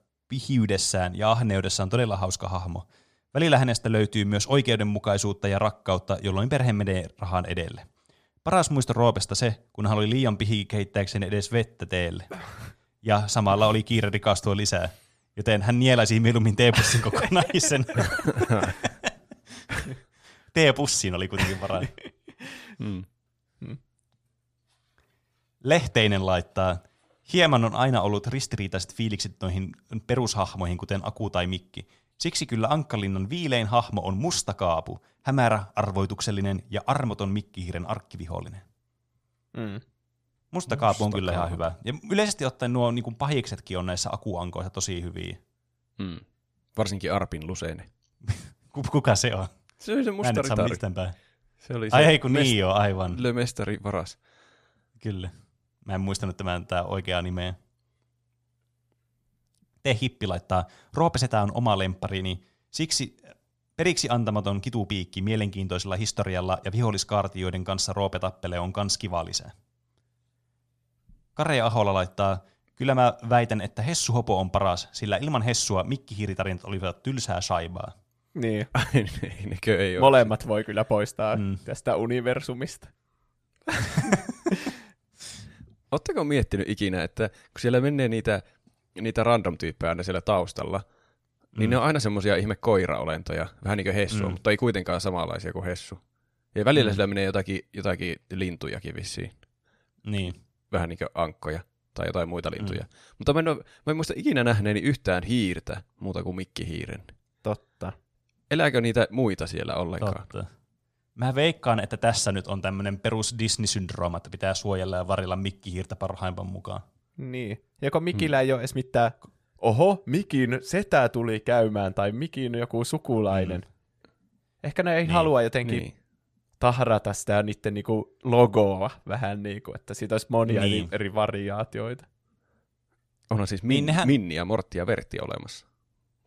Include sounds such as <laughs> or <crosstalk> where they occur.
pihiydessään ja ahneudessa on todella hauska hahmo. Välillä hänestä löytyy myös oikeudenmukaisuutta ja rakkautta, jolloin perhe menee rahan edelle. Paras muisto Roopesta se, kun hän oli liian pihi kehittääkseen edes vettä teelle. Ja samalla oli kiire rikastua lisää. Joten hän nieläsi mieluummin teepussin kokonaisen. teepussin Teepussiin <coughs> oli kuitenkin parani. <coughs> hmm. Lehteinen laittaa, hieman on aina ollut ristiriitaiset fiilikset noihin perushahmoihin, kuten Aku tai Mikki. Siksi kyllä Ankkalinnan viilein hahmo on Mustakaapu, hämärä, arvoituksellinen ja armoton Mikkihiren arkkivihollinen. Mm. Mustakaapu musta on musta kyllä kaapu. ihan hyvä. Ja yleisesti ottaen nuo niin kuin, pahiksetkin on näissä Aku-ankoissa tosi hyviä. Mm. Varsinkin Arpin luseine. <laughs> Kuka se on? Se on se Mustaritaari. Se oli se Ai hei kun mest- niin aivan. Le varas. Kyllä. Mä en muistanut tämän tää oikeaa nimeä. Te hippi laittaa. Roopesetä on oma lemppari, siksi periksi antamaton kitupiikki mielenkiintoisella historialla ja viholliskaartijoiden kanssa tappele on kans kiva lisää. Kare laittaa. Kyllä mä väitän, että hessuhopo on paras, sillä ilman hessua mikkihiritarinat olivat tylsää saivaa. Niin. Ai, ne, ne kyllä ei Molemmat ole. voi kyllä poistaa mm. tästä universumista. <laughs> Oletteko miettinyt ikinä, että kun siellä menee niitä, niitä random tyyppejä aina siellä taustalla, niin mm. ne on aina semmoisia koiraolentoja, vähän niin kuin Hessu, mm. mutta ei kuitenkaan samanlaisia kuin Hessu. Ja välillä mm. siellä menee jotakin, jotakin lintuja kivisiin. Niin. Vähän niin kuin ankkoja tai jotain muita lintuja. Mm. Mutta mä en, mä en muista ikinä nähneeni yhtään hiirtä muuta kuin mikkihiiren. Totta. Elääkö niitä muita siellä ollenkaan? Totta. Mä veikkaan, että tässä nyt on tämmöinen perus Disney-syndrooma, että pitää suojella ja varjella Mikki parhaimman mukaan. Niin. Ja kun Mikillä mm. ei ole edes mitään oho, Mikin setä tuli käymään tai Mikin joku sukulainen. Mm. Ehkä ne ei niin. halua jotenkin niin. tahrata sitä niiden niinku logoa vähän niin kuin, että siitä olisi monia niin. eri, eri variaatioita. on siis Minni ja morttia ja Vertti olemassa.